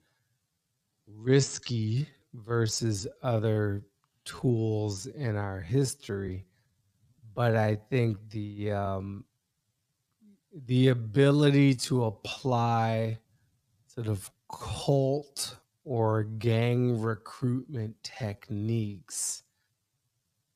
risky versus other tools in our history, but I think the um, the ability to apply sort of cult or gang recruitment techniques